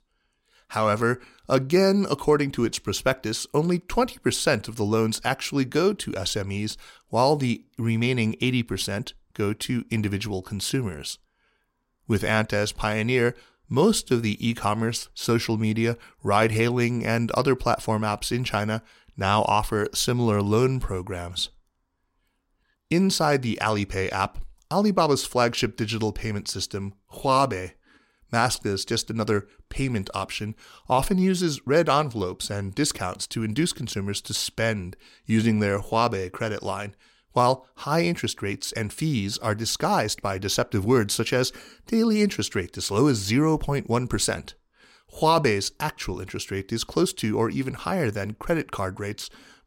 However, again, according to its prospectus, only 20% of the loans actually go to SMEs, while the remaining 80% go to individual consumers with ant as pioneer most of the e-commerce social media ride hailing and other platform apps in china now offer similar loan programs inside the alipay app alibaba's flagship digital payment system huabei masked as just another payment option often uses red envelopes and discounts to induce consumers to spend using their huabei credit line while high interest rates and fees are disguised by deceptive words such as "daily interest rate" as low as 0.1%, Huabei's actual interest rate is close to or even higher than credit card rates.